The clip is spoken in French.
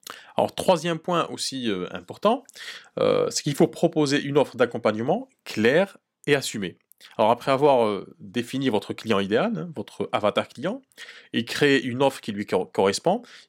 Alors, troisième point aussi euh, important, euh, c'est qu'il faut proposer une offre d'accompagnement claire et assumée. Alors après avoir euh, défini votre client idéal, hein, votre avatar client, et créé une offre qui lui co- correspond,